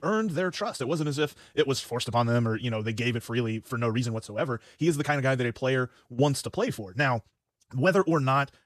earned their trust. It wasn't as if it was forced upon them or, you know, they gave it freely for no reason whatsoever. He is the kind of guy that a player wants to play for. Now, whether or not